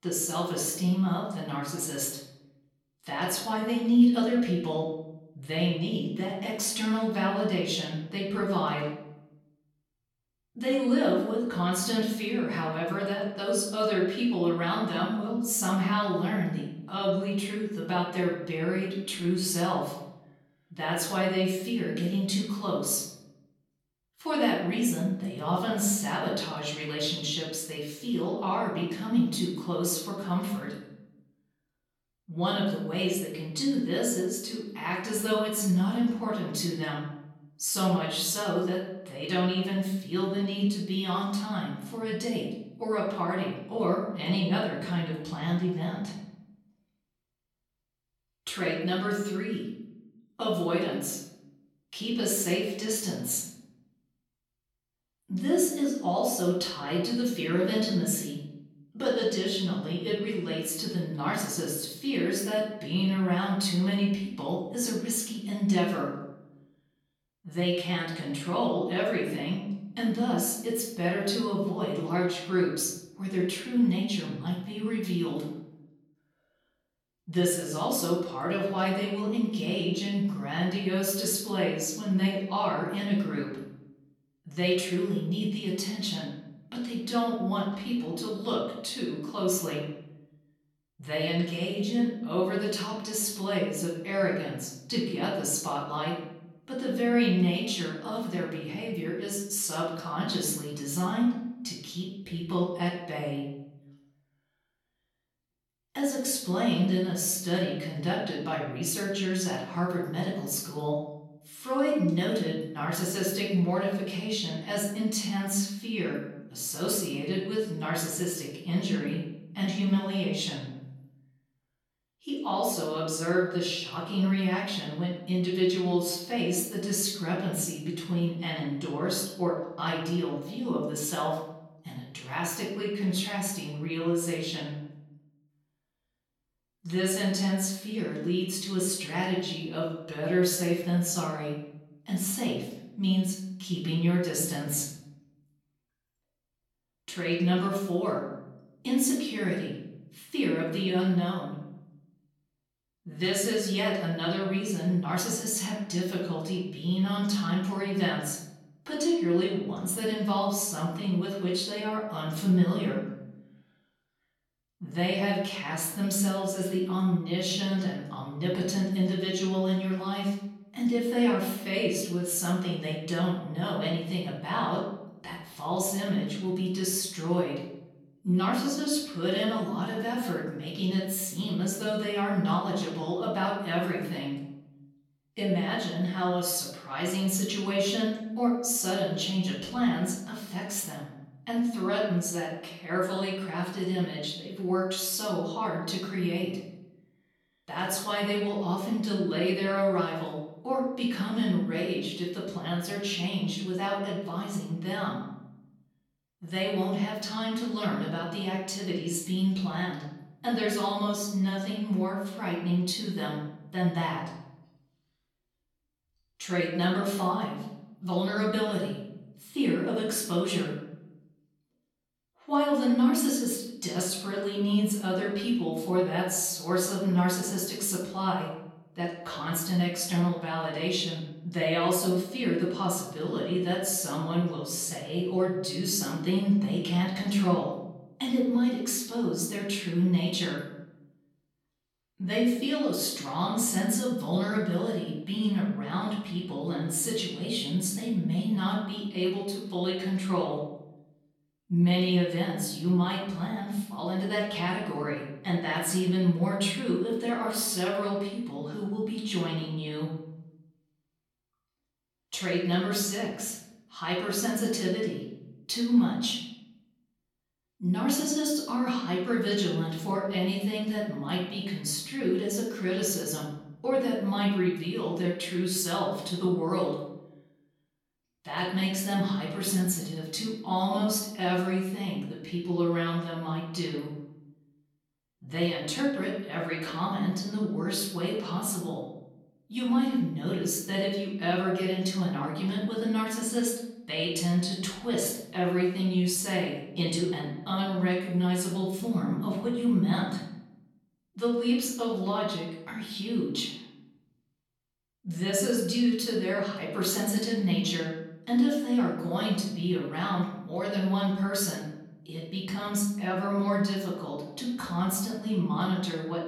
the self esteem of the narcissist. That's why they need other people. They need that external validation they provide. They live with constant fear, however, that those other people around them will somehow learn the ugly truth about their buried true self. That's why they fear getting too close. For that reason, they often sabotage relationships they feel are becoming too close for comfort. One of the ways they can do this is to act as though it's not important to them, so much so that they don't even feel the need to be on time for a date or a party or any other kind of planned event. Trait number three. Avoidance. Keep a safe distance. This is also tied to the fear of intimacy, but additionally, it relates to the narcissist's fears that being around too many people is a risky endeavor. They can't control everything, and thus it's better to avoid large groups where their true nature might be revealed. This is also part of why they will engage in grandiose displays when they are in a group. They truly need the attention, but they don't want people to look too closely. They engage in over the top displays of arrogance to get the spotlight, but the very nature of their behavior is subconsciously designed to keep people at bay. As explained in a study conducted by researchers at Harvard Medical School, Freud noted narcissistic mortification as intense fear associated with narcissistic injury and humiliation. He also observed the shocking reaction when individuals face the discrepancy between an endorsed or ideal view of the self and a drastically contrasting realization. This intense fear leads to a strategy of better safe than sorry, and safe means keeping your distance. Trait number four insecurity, fear of the unknown. This is yet another reason narcissists have difficulty being on time for events, particularly ones that involve something with which they are unfamiliar. They have cast themselves as the omniscient and omnipotent individual in your life, and if they are faced with something they don't know anything about, that false image will be destroyed. Narcissists put in a lot of effort making it seem as though they are knowledgeable about everything. Imagine how a surprising situation or sudden change of plans affects them and threatens that carefully crafted image they've worked so hard to create that's why they will often delay their arrival or become enraged if the plans are changed without advising them they won't have time to learn about the activities being planned and there's almost nothing more frightening to them than that trait number 5 vulnerability fear of exposure while the narcissist desperately needs other people for that source of narcissistic supply, that constant external validation, they also fear the possibility that someone will say or do something they can't control, and it might expose their true nature. They feel a strong sense of vulnerability being around people and situations they may not be able to fully control. Many events you might plan fall into that category, and that's even more true if there are several people who will be joining you. Trait number six hypersensitivity, too much. Narcissists are hypervigilant for anything that might be construed as a criticism or that might reveal their true self to the world. That makes them hypersensitive to almost everything the people around them might do. They interpret every comment in the worst way possible. You might have noticed that if you ever get into an argument with a narcissist, they tend to twist everything you say into an unrecognizable form of what you meant. The leaps of logic are huge. This is due to their hypersensitive nature. And if they are going to be around more than one person, it becomes ever more difficult to constantly monitor what